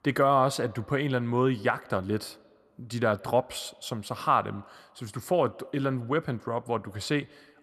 det gør også, at du på en eller anden måde jagter lidt de der drops, som så har dem. Så hvis du får et, et eller andet weapon drop, hvor du kan se,